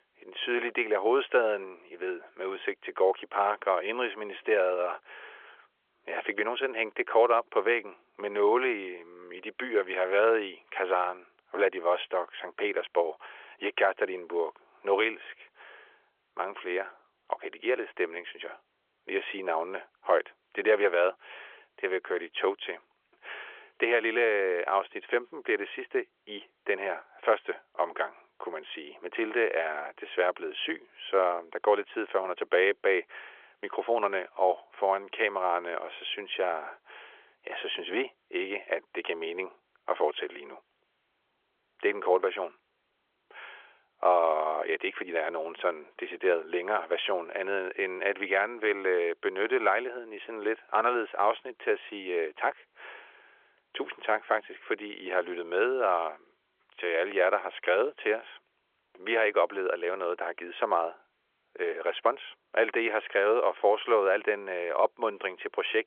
i den sydlige del af hovedstaden, I ved, med udsigt til Gorky Park og Indrigsministeriet, og ja, fik vi nogensinde hængt det kort op på væggen med nåle i, i de byer, vi har været i? Kazan, Vladivostok, St. Petersborg, Jekaterinburg, Norilsk, mange flere. Okay, det giver lidt stemning, synes jeg. Lige at sige navnene højt. Det er der, vi har været. Det har vi kørt i tog til. Det her lille afsnit 15 bliver det sidste i den her første omgang, kunne man sige. Mathilde er desværre blevet syg, så der går lidt tid, før hun er tilbage bag mikrofonerne og foran kameraerne, og så synes jeg, ja, så synes vi ikke, at det giver mening at fortsætte lige nu. Det er den korte version. Og ja, det er ikke, fordi der er nogen sådan decideret længere version, andet end at vi gerne vil benytte lejligheden i sådan lidt anderledes afsnit til at sige tak. Tusind tak faktisk, fordi I har lyttet med og til alle jer, der har skrevet til os. Vi har ikke oplevet at lave noget, der har givet så meget øh, respons. Alt det, I har skrevet og foreslået, al den øh, opmundring til